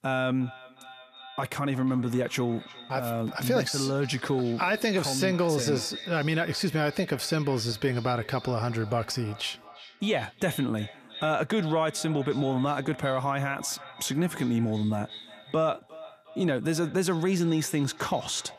I can't even remember the actual. Uh, I feel like, I think of singles thing. as. I mean, excuse me. I think of cymbals as being about a couple of hundred bucks each. Yeah, definitely. Uh, a good ride cymbal, a bit more than that. A good pair of hi hats, significantly more than that. But you know, there's a there's a reason these things cost.